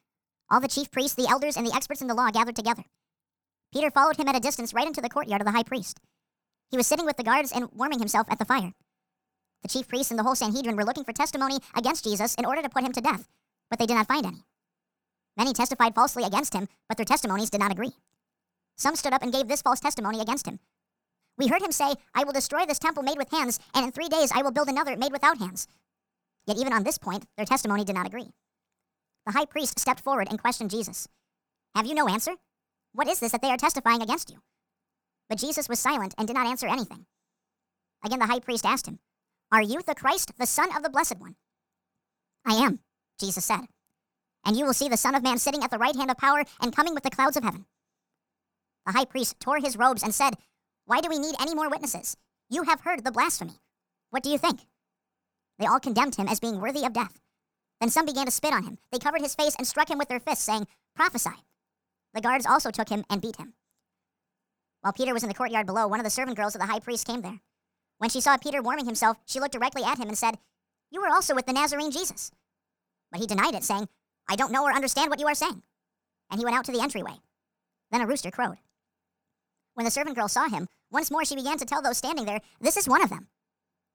All the chief priests, the elders, and the experts in the law gathered together. Peter followed him at a distance right into the courtyard of the high priest. He was sitting with the guards and warming himself at the fire. The chief priests and the whole Sanhedrin were looking for testimony against Jesus in order to put him to death, but they did not find any. Many testified falsely against him, but their testimonies did not agree. Some stood up and gave this false testimony against him. We heard him say, I will destroy this temple made with hands, and in three days I will build another made without hands. Yet even on this point, their testimony did not agree. The high priest stepped forward and questioned Jesus Have you no answer? What is this that they are testifying against you? But Jesus was silent and did not answer anything. Again, the high priest asked him, are you the Christ, the Son of the Blessed One? I am, Jesus said. And you will see the Son of Man sitting at the right hand of power and coming with the clouds of heaven. The high priest tore his robes and said, Why do we need any more witnesses? You have heard the blasphemy. What do you think? They all condemned him as being worthy of death. Then some began to spit on him. They covered his face and struck him with their fists, saying, Prophesy. The guards also took him and beat him. While Peter was in the courtyard below, one of the servant girls of the high priest came there. When she saw Peter warming himself, she looked directly at him and said, You were also with the Nazarene Jesus. But he denied it, saying, I don't know or understand what you are saying. And he went out to the entryway. Then a rooster crowed. When the servant girl saw him, once more she began to tell those standing there, This is one of them.